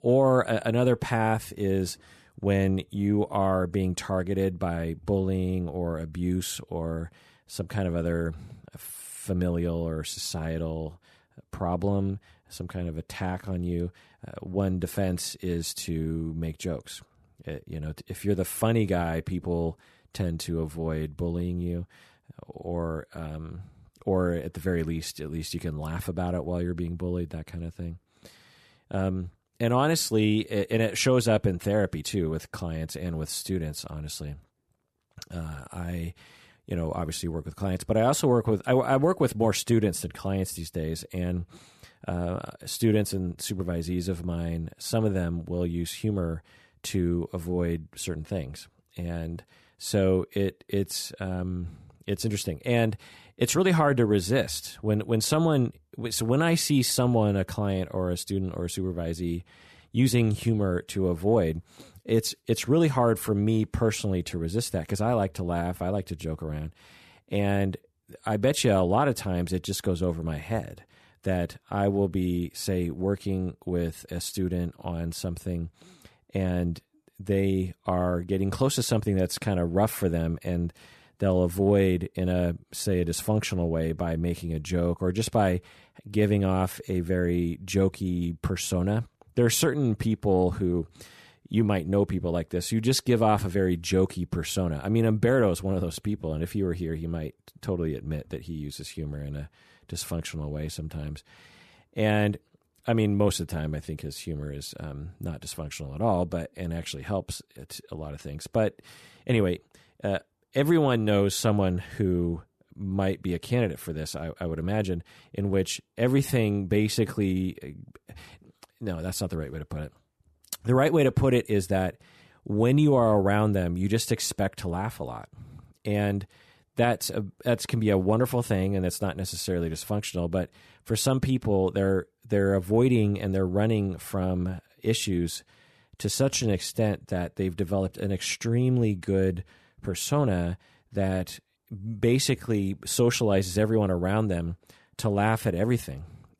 or a- another path is when you are being targeted by bullying or abuse or some kind of other familial or societal problem. Some kind of attack on you. Uh, One defense is to make jokes. You know, if you're the funny guy, people tend to avoid bullying you, or, um, or at the very least, at least you can laugh about it while you're being bullied. That kind of thing. Um, And honestly, and it shows up in therapy too, with clients and with students. Honestly, Uh, I. You know, obviously work with clients, but I also work with I, I work with more students than clients these days and uh, students and supervisees of mine, some of them will use humor to avoid certain things. And so it it's um, it's interesting. And it's really hard to resist. When when someone so when I see someone, a client or a student or a supervisee using humor to avoid it's It's really hard for me personally to resist that because I like to laugh, I like to joke around, and I bet you a lot of times it just goes over my head that I will be say working with a student on something and they are getting close to something that's kind of rough for them and they'll avoid in a say a dysfunctional way by making a joke or just by giving off a very jokey persona. There are certain people who. You might know people like this, you just give off a very jokey persona. I mean, Umberto is one of those people. And if he were here, he might totally admit that he uses humor in a dysfunctional way sometimes. And I mean, most of the time, I think his humor is um, not dysfunctional at all, but and actually helps it, a lot of things. But anyway, uh, everyone knows someone who might be a candidate for this, I, I would imagine, in which everything basically, no, that's not the right way to put it. The right way to put it is that when you are around them you just expect to laugh a lot. And that's a, that's can be a wonderful thing and it's not necessarily dysfunctional but for some people they're they're avoiding and they're running from issues to such an extent that they've developed an extremely good persona that basically socializes everyone around them to laugh at everything